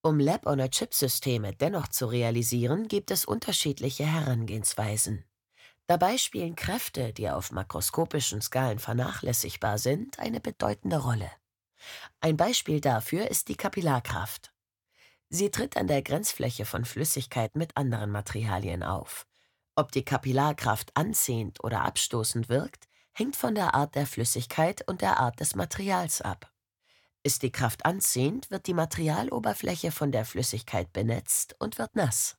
um lab on a chip systeme dennoch zu realisieren gibt es unterschiedliche herangehensweisen dabei spielen kräfte die auf makroskopischen skalen vernachlässigbar sind eine bedeutende rolle ein beispiel dafür ist die kapillarkraft sie tritt an der grenzfläche von flüssigkeit mit anderen materialien auf ob die kapillarkraft anziehend oder abstoßend wirkt Hängt von der Art der Flüssigkeit und der Art des Materials ab. Ist die Kraft anziehend, wird die Materialoberfläche von der Flüssigkeit benetzt und wird nass.